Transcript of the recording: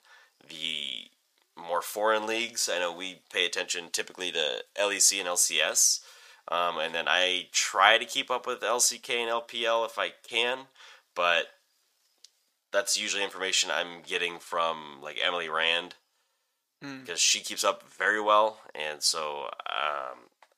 the more foreign leagues. I know we pay attention typically to LEC and LCS. Um, and then I try to keep up with LCK and LPL if I can. But that's usually information I'm getting from like Emily Rand because mm. she keeps up very well. And so. Um,